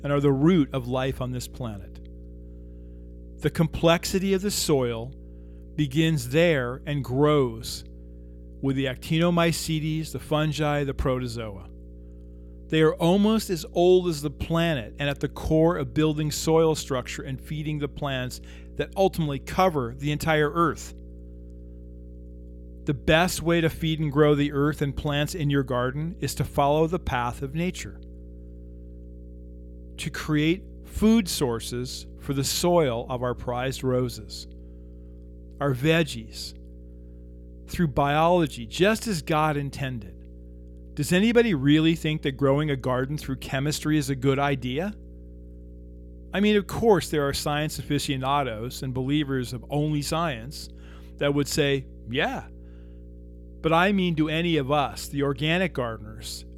and are the root of life on this planet. The complexity of the soil begins there and grows with the actinomycetes, the fungi, the protozoa. They are almost as old as the planet and at the core of building soil structure and feeding the plants that ultimately cover the entire earth. The best way to feed and grow the earth and plants in your garden is to follow the path of nature, to create Food sources for the soil of our prized roses, our veggies, through biology, just as God intended. Does anybody really think that growing a garden through chemistry is a good idea? I mean, of course, there are science aficionados and believers of only science that would say, yeah. But I mean, do any of us, the organic gardeners